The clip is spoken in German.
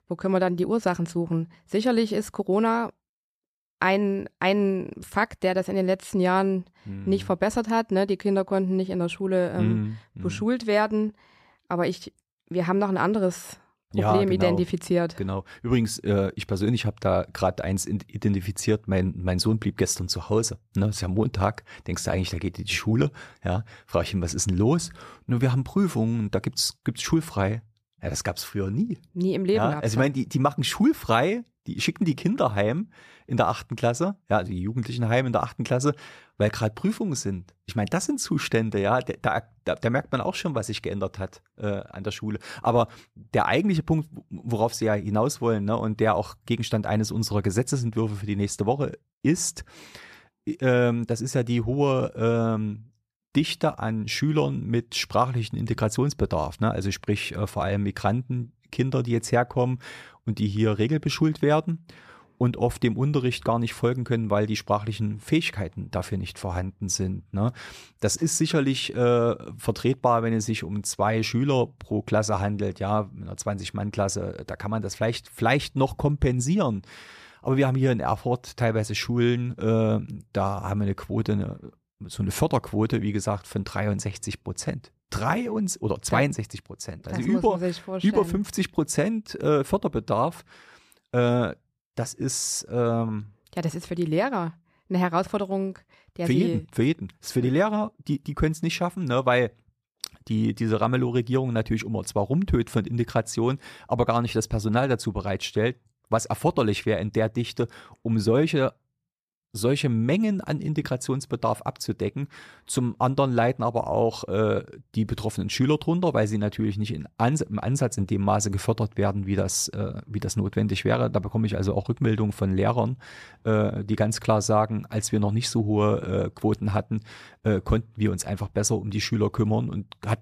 wo können wir dann die Ursachen suchen? Sicherlich ist Corona ein ein Fakt, der das in den letzten Jahren Mhm. nicht verbessert hat. Die Kinder konnten nicht in der Schule ähm, Mhm. beschult werden. Aber ich, wir haben noch ein anderes. Problem ja, genau. identifiziert. Genau. Übrigens, äh, ich persönlich habe da gerade eins identifiziert. Mein, mein Sohn blieb gestern zu Hause. Es ne, ist ja Montag. Denkst du eigentlich, da geht die Schule? Ja, frage ich ihn, was ist denn los? Nur wir haben Prüfungen und da gibt es schulfrei. Ja, das gab es früher nie. Nie im Leben ja, Also ich meine, die, die machen schulfrei, die schicken die Kinder heim in der achten Klasse, ja, die Jugendlichen heim in der achten Klasse, weil gerade Prüfungen sind. Ich meine, das sind Zustände, ja, da, da, da merkt man auch schon, was sich geändert hat äh, an der Schule. Aber der eigentliche Punkt, worauf sie ja hinaus wollen, ne, und der auch Gegenstand eines unserer Gesetzesentwürfe für die nächste Woche ist, äh, das ist ja die hohe ähm, Dichter an Schülern mit sprachlichen Integrationsbedarf, ne? Also sprich äh, vor allem Migrantenkinder, die jetzt herkommen und die hier regelbeschult werden und oft dem Unterricht gar nicht folgen können, weil die sprachlichen Fähigkeiten dafür nicht vorhanden sind. Ne? Das ist sicherlich äh, vertretbar, wenn es sich um zwei Schüler pro Klasse handelt. Ja, in einer 20 Mann Klasse da kann man das vielleicht vielleicht noch kompensieren. Aber wir haben hier in Erfurt teilweise Schulen, äh, da haben wir eine Quote. Eine, so eine Förderquote, wie gesagt, von 63 Prozent. Drei und, oder ja. 62 Prozent. Also das muss über, man sich über 50 Prozent äh, Förderbedarf. Äh, das ist. Ähm, ja, das ist für die Lehrer eine Herausforderung. Der für sie jeden. Für jeden. Ja. Das ist für die Lehrer, die, die können es nicht schaffen, ne, weil die, diese Ramelow-Regierung natürlich immer zwar rumtötet von Integration, aber gar nicht das Personal dazu bereitstellt, was erforderlich wäre in der Dichte, um solche solche Mengen an Integrationsbedarf abzudecken. Zum anderen leiden aber auch äh, die betroffenen Schüler drunter, weil sie natürlich nicht in Ans- im Ansatz in dem Maße gefördert werden, wie das, äh, wie das notwendig wäre. Da bekomme ich also auch Rückmeldungen von Lehrern, äh, die ganz klar sagen, als wir noch nicht so hohe äh, Quoten hatten, äh, konnten wir uns einfach besser um die Schüler kümmern und